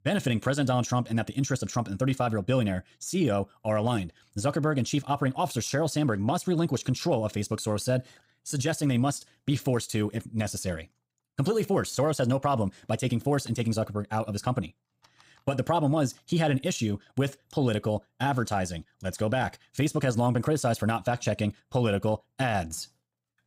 benefiting President Donald Trump, and that the interests of Trump and the 35-year-old billionaire CEO are aligned. Zuckerberg and Chief Operating Officer Sheryl Sandberg must relinquish control of Facebook, Soros said, suggesting they must be forced to if necessary. Completely forced, Soros has no problem by taking force and taking Zuckerberg out of his company. But the problem was he had an issue with political advertising. Let's go back. Facebook has long been criticized for not fact checking political ads.